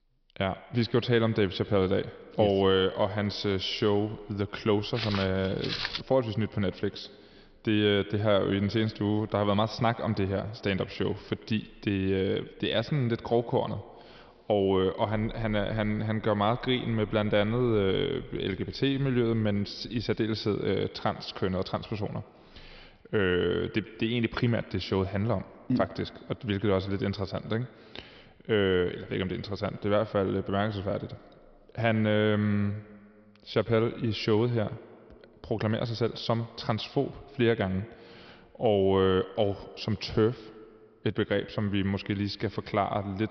ja. vi skal jo tale om David Chappelle i dag, yes. og, øh, og hans øh, show The Closer, som er forholdsvis nyt på Netflix. Det, øh, det har jo i den seneste uge, der har været meget snak om det her stand-up show, fordi det, øh, det er sådan lidt grovkornet. Og, øh, og han, han, han, han, gør meget grin med blandt andet øh, LGBT-miljøet, men i særdeleshed øh, og transpersoner. Øh, det, det, er egentlig primært, det show handler om, faktisk. Og hvilket er også er lidt interessant, eller øh, jeg ved ikke, om det er interessant. Det er i hvert fald bemærkelsesværdigt. Han, øh, i showet her, proklamerer sig selv som transfob flere gange. Og, øh, og som tøf et begreb, som vi måske lige skal forklare